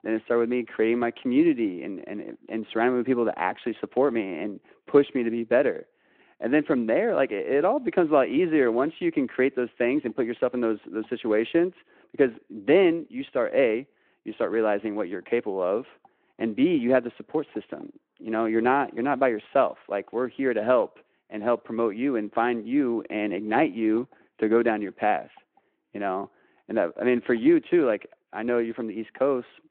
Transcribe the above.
Then it started with me creating my community and and and surrounding me with people to actually support me and push me to be better. And then from there, like it, it all becomes a lot easier once you can create those things and put yourself in those those situations, because then you start a you start realizing what you're capable of, and b, you have the support system you know you're not you're not by yourself, like we're here to help and help promote you and find you and ignite you to go down your path you know and I, I mean for you too, like I know you're from the East Coast,